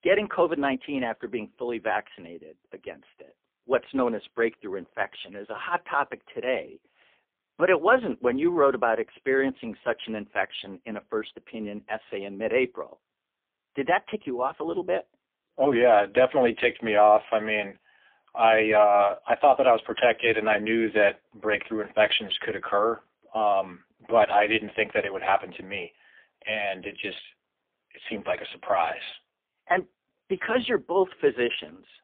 getting COVID 19 after being fully vaccinated against it, what's known as breakthrough infection, is a hot topic today. But it wasn't when you wrote about experiencing such an infection in a first opinion essay in mid April. Did that tick you off a little bit? Oh, yeah, it definitely ticked me off. I mean, I, uh, I thought that I was protected and I knew that breakthrough infections could occur. Um, but I didn't think that it would happen to me, and it just—it seemed like a surprise. And because you're both physicians,